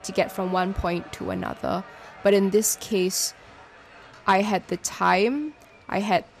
to get from one point to another. But in this case, I had the time, I had